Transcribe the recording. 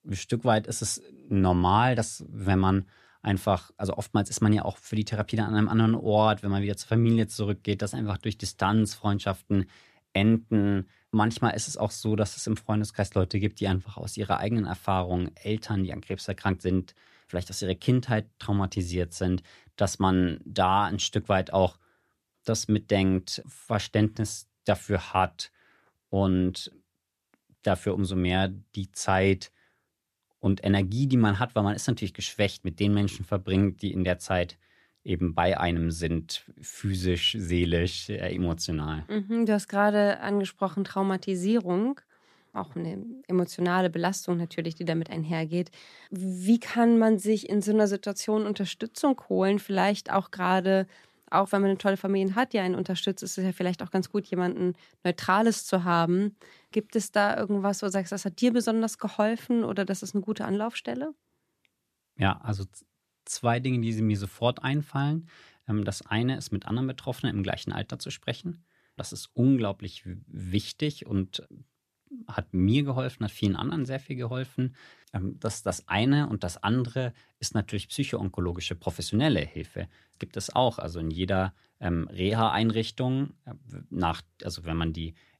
ein Stück weit ist es normal, dass, wenn man einfach, also oftmals ist man ja auch für die Therapie dann an einem anderen Ort, wenn man wieder zur Familie zurückgeht, dass einfach durch Distanz Freundschaften enden. Manchmal ist es auch so, dass es im Freundeskreis Leute gibt, die einfach aus ihrer eigenen Erfahrung, Eltern, die an Krebs erkrankt sind, Vielleicht aus ihrer Kindheit traumatisiert sind, dass man da ein Stück weit auch das mitdenkt, Verständnis dafür hat und dafür umso mehr die Zeit und Energie, die man hat, weil man ist natürlich geschwächt, mit den Menschen verbringt, die in der Zeit eben bei einem sind, physisch, seelisch, emotional. Mhm, du hast gerade angesprochen, Traumatisierung. Auch eine emotionale Belastung natürlich, die damit einhergeht. Wie kann man sich in so einer Situation Unterstützung holen? Vielleicht auch gerade, auch wenn man eine tolle Familie hat, die einen unterstützt, ist es ja vielleicht auch ganz gut, jemanden Neutrales zu haben. Gibt es da irgendwas, wo du sagst, das hat dir besonders geholfen oder das ist eine gute Anlaufstelle? Ja, also zwei Dinge, die mir sofort einfallen. Das eine ist, mit anderen Betroffenen im gleichen Alter zu sprechen. Das ist unglaublich wichtig und. Hat mir geholfen, hat vielen anderen sehr viel geholfen. Das, ist das eine und das andere ist natürlich psychoonkologische, professionelle Hilfe. Gibt es auch. Also in jeder Reha-Einrichtung, nach, also wenn man die